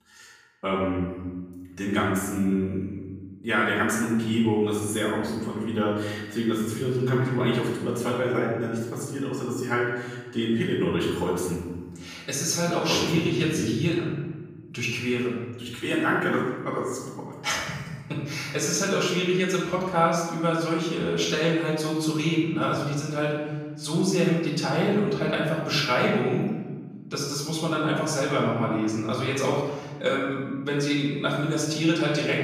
ähm, dem ganzen, ja, der ganzen Umgebung. Es ist sehr ausufernd wieder. Deswegen, das ist wieder so ein Kapitel, wo eigentlich über zwei, drei Seiten da nichts passiert, außer dass sie halt den Pillenor durchkreuzen. Es ist halt Und auch schwierig durchgehen. jetzt hier. Ja durchqueren durchqueren danke das war das Wort es ist halt auch schwierig jetzt im Podcast über solche Stellen halt so zu reden ne also die sind halt so sehr im Detail und halt einfach Beschreibungen das das muss man dann einfach selber nochmal lesen also jetzt auch ähm, wenn sie nach Minas Tirith halt